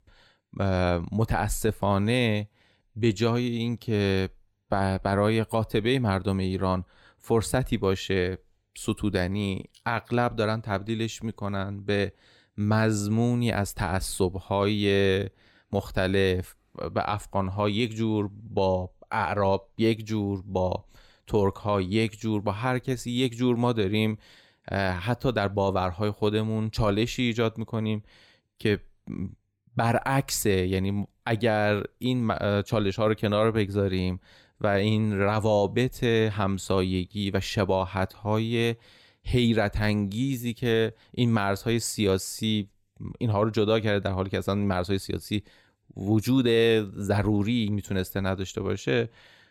متاسفانه به جای اینکه برای قاطبه مردم ایران فرصتی باشه ستودنی اغلب دارن تبدیلش میکنن به مضمونی از تعصبهای مختلف به افغان ها یک جور با اعراب یک جور با ترک ها یک جور با هر کسی یک جور ما داریم حتی در باورهای خودمون چالشی ایجاد میکنیم که برعکسه یعنی اگر این چالش ها رو کنار بگذاریم و این روابط همسایگی و شباهت های حیرت انگیزی که این مرزهای سیاسی اینها رو جدا کرده در حالی که اصلا مرزهای سیاسی وجود ضروری میتونسته نداشته باشه